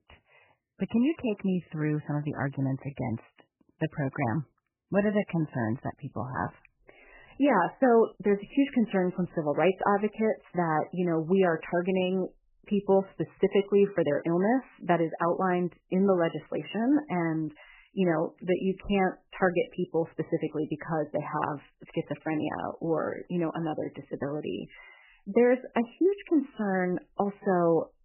but can you take me through some of the arguments against the program? What are the concerns that people have? Yeah, so there's a huge concern from civil rights advocates that, you know, we are targeting people specifically for their illness that is outlined in the legislation and you know that you can't target people specifically because they have schizophrenia or you know another disability there's a huge concern also